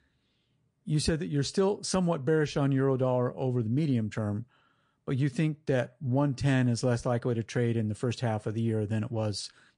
you said that you're still somewhat bearish on Euro dollar over the medium term, but you think that 110 is less likely to trade in the first half of the year than it was,